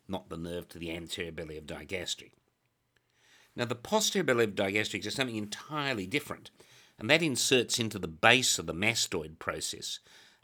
not the nerve to the anterior belly of digastric now the posterior belly of the digastric is something entirely different, and that inserts into the base of the mastoid process,